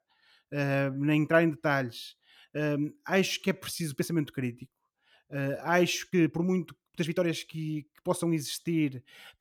nem entrar em detalhes. Uh, acho que é preciso pensamento crítico. Uh, acho que por muito. Muitas vitórias que, que possam existir,